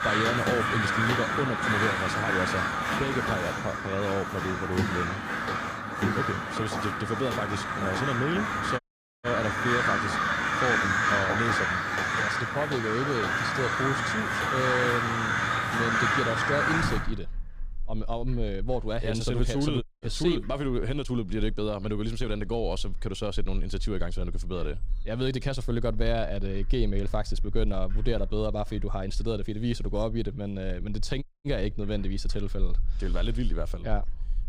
barrieren op, end hvis den ligger under promoveringer, så har du altså begge par, par, orp, når du, når du åbner dem. Okay, så hvis det, det forbedrer faktisk, at når jeg sender en mail, så er der flere, faktisk får den og læser den. Ja, så det påvirker jo ikke de steder positivt, øh, men det giver dig større indsigt i det om, om øh, hvor du er ja, her så, du kan, tullet, så, du kan se, tullet, bare fordi du henter tullet, bliver det ikke bedre, men du kan ligesom se, hvordan det går, og så kan du så sætte nogle initiativer i gang, så at du kan forbedre det. Jeg ved ikke, det kan selvfølgelig godt være, at øh, Gmail faktisk begynder at vurdere dig bedre, bare fordi du har installeret det, fordi det viser, at du går op i det, men, øh, men det tænker jeg ikke nødvendigvis er tilfældet. Det vil være lidt vildt i hvert fald. Ja.